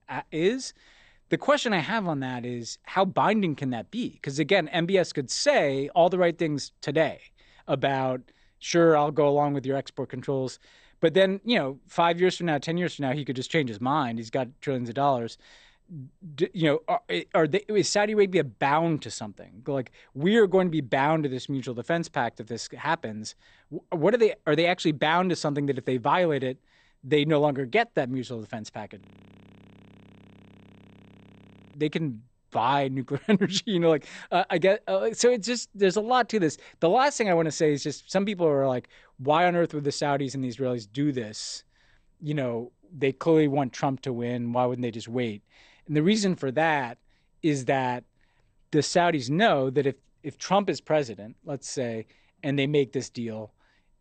is the question i have on that is how binding can that be because again mbs could say all the right things today about sure i'll go along with your export controls but then you know five years from now ten years from now he could just change his mind he's got trillions of dollars you know are, are they is Saudi Arabia bound to something like we are going to be bound to this mutual defense pact if this happens what are they are they actually bound to something that if they violate it they no longer get that mutual defense package they can buy nuclear energy you know like uh, i get uh, so it's just there's a lot to this the last thing i want to say is just some people are like why on earth would the saudis and the israelis do this you know they clearly want Trump to win why wouldn't they just wait and the reason for that is that the saudis know that if if Trump is president let's say and they make this deal